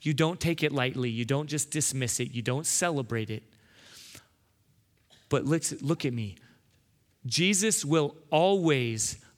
You don't take it lightly. You don't just dismiss it. You don't celebrate it. But let's look at me. Jesus will always